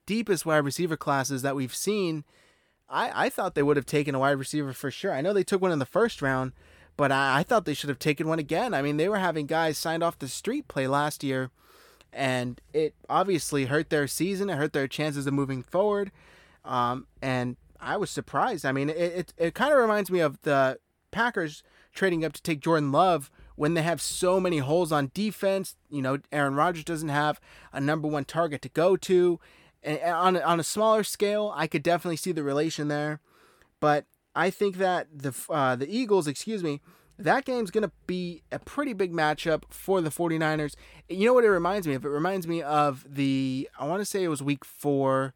deepest wide receiver classes that we've seen. I, I thought they would have taken a wide receiver for sure. I know they took one in the first round, but I, I thought they should have taken one again. I mean, they were having guys signed off the street play last year and it obviously hurt their season it hurt their chances of moving forward um, and i was surprised i mean it, it, it kind of reminds me of the packers trading up to take jordan love when they have so many holes on defense you know aaron rodgers doesn't have a number one target to go to and on, on a smaller scale i could definitely see the relation there but i think that the, uh, the eagles excuse me that game's going to be a pretty big matchup for the 49ers. You know what it reminds me of? It reminds me of the, I want to say it was week four,